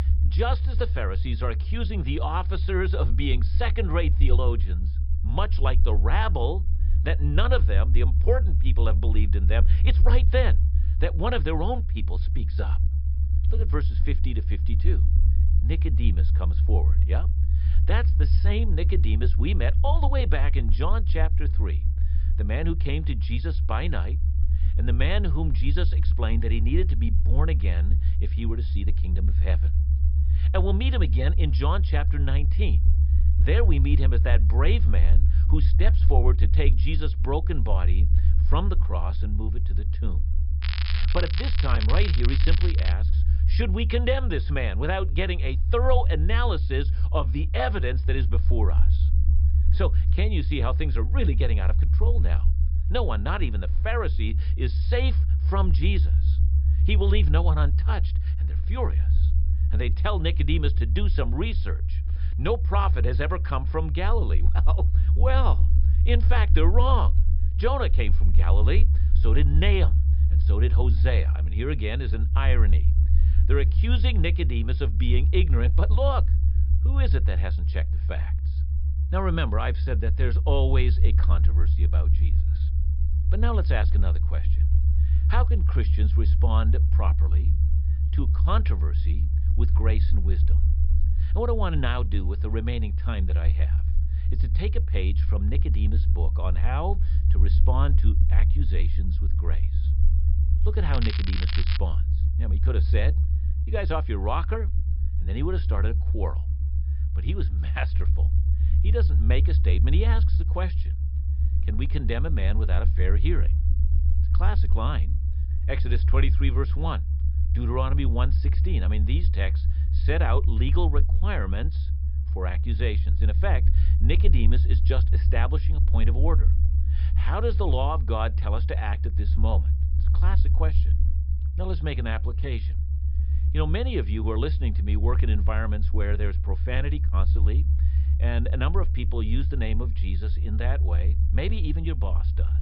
just as the Pharisees are accusing the officers of being second rate theologians, much like the rabble, that none of them, the important people, have believed in them, it's right then that one of their own people speaks up. Look at verses 50 to 52. Nicodemus comes forward, yeah? That's the same Nicodemus we met all the way back in John chapter 3, the man who came to Jesus by night, and the man whom Jesus explained that he needed to be born again if he were to see the kingdom of heaven. And we'll meet him again in John chapter 19. There we meet him as that brave man who steps forward to take Jesus' broken body from the cross and move it to the tomb. But at this time, right here, he simply asks, should we condemn this man without getting a thorough analysis of the evidence that is before us? So, can you see how things are really getting out of control now? No one, not even the Pharisee, is safe from Jesus. He will leave no one untouched, and they're furious. And they tell Nicodemus to do some research. No prophet has ever come from Galilee. Well, well, in fact, they're wrong. Jonah came from Galilee, so did Nahum. And so did Hosea. I mean, here again is an irony. They're accusing Nicodemus of being ignorant, but look, who is it that hasn't checked the facts? Now, remember, I've said that there's always a controversy about Jesus. But now let's ask another question How can Christians respond properly to a controversy with grace and wisdom? And what I want to now do with the remaining time that I have is to take a page from Nicodemus' book on how to respond to accusations with grace. Look at how Nicodemus responds. You know, he could have said, You guys off your rocker, and then he would have started a quarrel. But he was masterful. He doesn't make a statement, he asks the question, can we condemn a man without a fair hearing? It's a classic line. Exodus twenty three verse one, Deuteronomy 1:16. I mean these texts set out legal requirements for accusations. In effect, Nicodemus is just establishing a point of order. How does the law of God tell us to act at this moment? It's a classic question. Now let's make an application. You know, many of you who are listening to me work in environments where there's profanity constantly, and a number of people use the name of Jesus in that way. Maybe even your boss